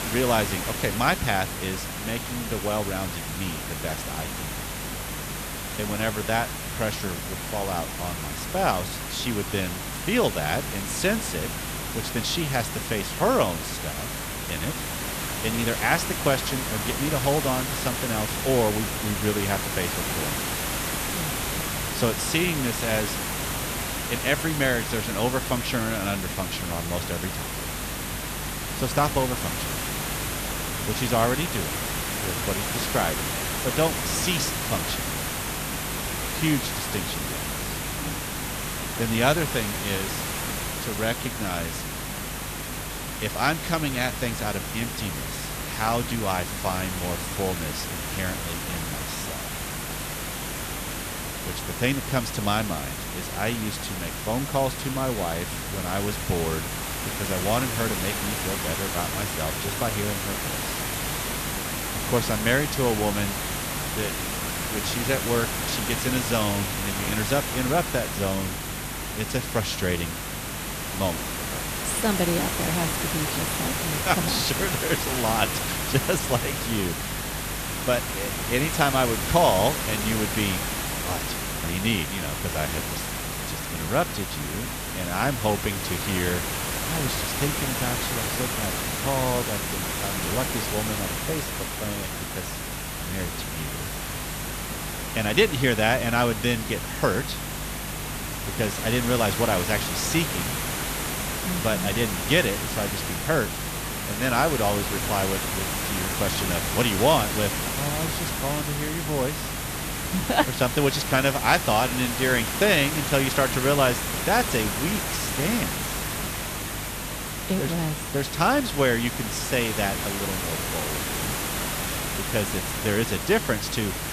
realizing okay, my path is making the well rounded me the best I can be. And whenever that pressure would fall out on my spouse, she would then feel that and sense it, which then she has to face her own stuff in it and either ask the question or get me to hold on to something else, or we, we really have to face what's going on. Yeah. So it's seeing this as. In every marriage, there's an overfunctioner and an underfunctioner on most every topic. So stop overfunctioning, which he's already doing. Because that's what he's describing. But don't cease functioning. Huge distinction difference. Yeah. Then the other thing is to recognize if I'm coming at things out of emptiness, how do I find more fullness inherently in myself? Which the thing that comes to my mind is, I used to make phone calls to my wife when I was bored because I wanted her to make me feel better about myself just by hearing her voice. Of course, I'm married to a woman that, when she's at work, she gets in a zone, and if you interrupt that zone, it's a frustrating moment for her. Somebody out there has to be just like me. Come I'm on. sure there's a lot just like you, but anytime I would call and you would be what what do you need you know because i had just just interrupted you and i'm hoping to hear i was just thinking about you i'm so glad you called i've been i'm the luckiest woman on the face of the planet because i'm married to you and i didn't hear that and i would then get hurt because i didn't realize what i was actually seeking mm-hmm. but i didn't get it and so i'd just be hurt and then I would always reply with, with to your question of "What do you want?" with "Oh, I was just calling to hear your voice," or something, which is kind of I thought an endearing thing until you start to realize that's a weak stance. It there's, was. There's times where you can say that a little more boldly, because it's there is a difference to